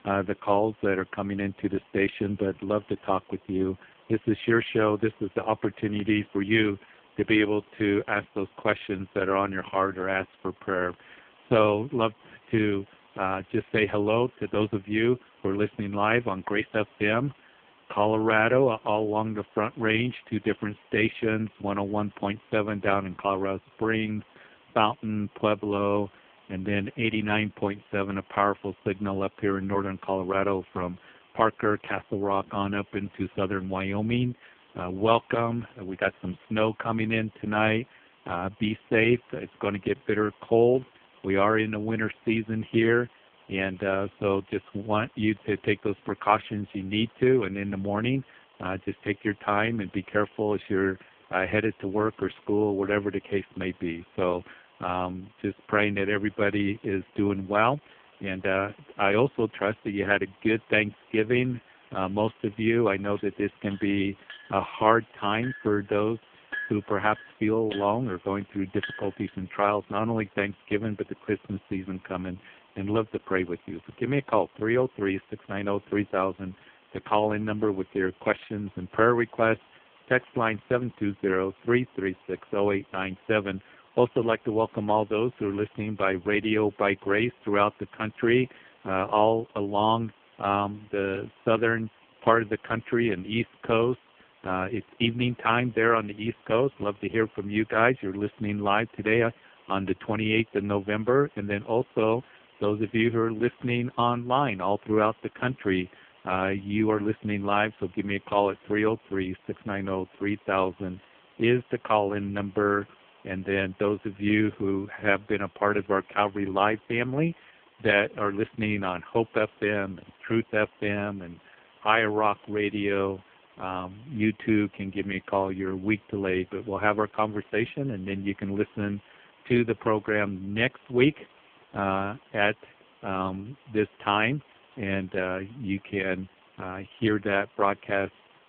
uh, the calls that are coming into the station. But love to talk with you. This is your show. This is the opportunity for you to be able to ask those questions that are on your heart or ask for prayer. So love to uh, just say hello to those of you who are listening live on Grace FM. Colorado, all along the Front Range, two different stations 101.7 down in Colorado Springs, Fountain, Pueblo, and then 89.7, a powerful signal up here in northern Colorado from Parker, Castle Rock on up into southern Wyoming. Uh, welcome. We got some snow coming in tonight. Uh, be safe. It's going to get bitter cold. We are in the winter season here. And, uh, so just want you to take those precautions you need to. And in the morning, uh, just take your time and be careful as you're uh, headed to work or school, whatever the case may be. So, um, just praying that everybody is doing well. And, uh, I also trust that you had a good Thanksgiving. Uh, most of you, I know that this can be a hard time for those. Who perhaps feel alone or going through difficulties and trials, not only Thanksgiving, but the Christmas season coming and love to pray with you. So give me a call, 303-690-3000, the call in number with your questions and prayer requests. Text line 720-336-0897. Also like to welcome all those who are listening by radio, by grace throughout the country, uh, all along um, the southern part of the country and East Coast. Uh, it's evening time there on the East Coast. Love to hear from you guys. You're listening live today on the 28th of November. And then also, those of you who are listening online all throughout the country, uh, you are listening live. So give me a call at 303 690 3000 is the call in number. And then, those of you who have been a part of our Calvary Live family that are listening on Hope FM and Truth FM and Higher Rock Radio, um, you too can give me a call. You're a week delayed, but we'll have our conversation and then you can listen to the program next week uh, at um, this time and uh, you can uh, hear that broadcast